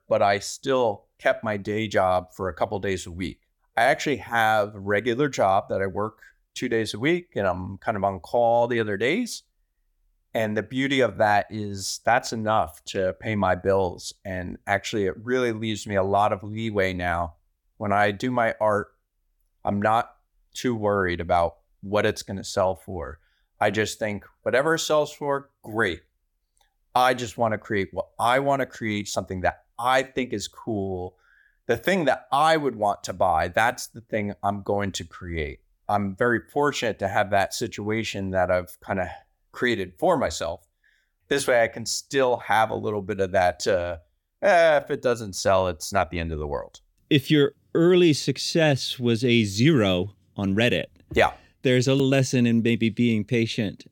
but i still kept my day job for a couple of days a week I actually have a regular job that I work two days a week and I'm kind of on call the other days. And the beauty of that is that's enough to pay my bills. And actually, it really leaves me a lot of leeway now. When I do my art, I'm not too worried about what it's going to sell for. I just think whatever it sells for, great. I just want to create what I want to create something that I think is cool. The thing that I would want to buy—that's the thing I'm going to create. I'm very fortunate to have that situation that I've kind of created for myself. This way, I can still have a little bit of that. Uh, eh, if it doesn't sell, it's not the end of the world. If your early success was a zero on Reddit, yeah, there's a lesson in maybe being patient